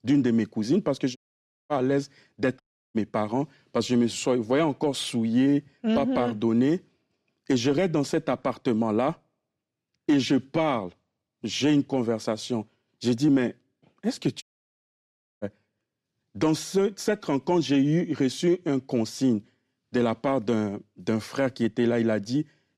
d'une de mes cousines, parce que je pas à l'aise d'être mes parents, parce que je me voyais encore souillé, mm-hmm. pas pardonné, et je reste dans cet appartement-là et je parle, j'ai une conversation. J'ai dit, mais est-ce que tu vrai Dans ce, cette rencontre, j'ai eu, reçu un consigne de la part d'un, d'un frère qui était là, il a dit,